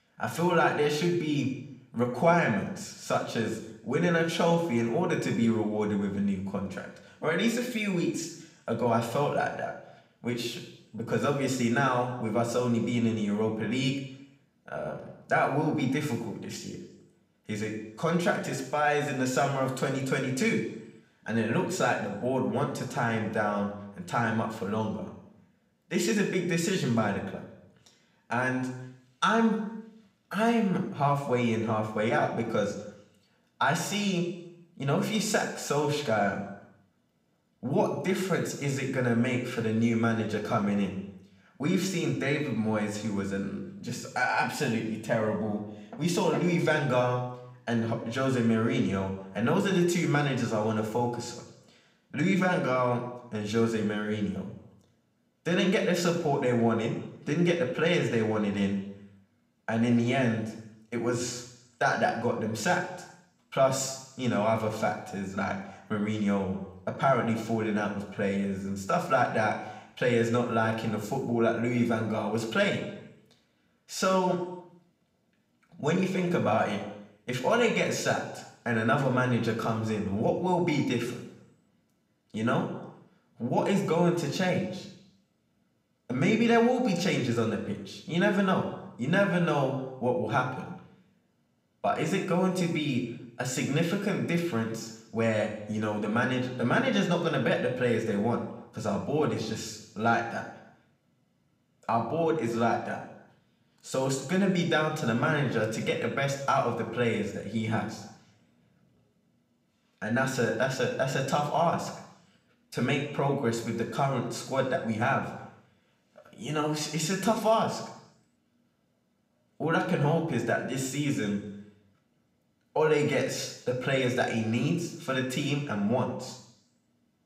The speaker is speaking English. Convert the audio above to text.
I feel like there should be requirements, such as winning a trophy in order to be rewarded with a new contract. Or at least a few weeks ago, I felt like that. Which, because obviously, now with us only being in the Europa League, um, that will be difficult this year. Is contract expires in the summer of twenty twenty two and it looks like the board want to tie him down and tie him up for longer? This is a big decision by the club. And I'm I'm halfway in, halfway out because I see, you know, if you sack Solskjaer, what difference is it gonna make for the new manager coming in? We've seen David Moyes, who was an just absolutely terrible. We saw Louis Van Gaal and Jose Mourinho, and those are the two managers I want to focus on. Louis Van Gaal and Jose Mourinho didn't get the support they wanted, didn't get the players they wanted in, and in the end, it was that that got them sacked. Plus, you know, other factors like Mourinho apparently falling out with players and stuff like that. Players not liking the football that Louis van Gaal was playing. So, when you think about it, if Ole gets sacked and another manager comes in, what will be different? You know, what is going to change? Maybe there will be changes on the pitch. You never know. You never know what will happen. But is it going to be a significant difference where, you know, the, manage- the manager is not going to bet the players they want. Cause our board is just like that. Our board is like that. So it's gonna be down to the manager to get the best out of the players that he has. And that's a that's a that's a tough ask to make progress with the current squad that we have. You know, it's, it's a tough ask. All I can hope is that this season Ole gets the players that he needs for the team and wants.